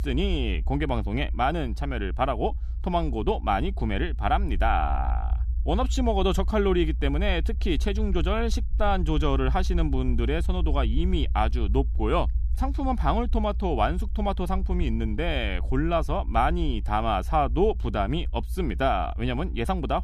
공개방송에 많은 참여를 바라고 토망고도 많이 구매를 바랍니다. 원 없이 먹어도 저칼로리이기 때문에 특히 체중 조절 식단 조절을 하시는 분들의 선호도가 이미 아주 높고요. 상품은 방울토마토, 완숙토마토 상품이 있는데 골라서 많이 담아 사도 부담이 없습니다. 왜냐하면 예상보다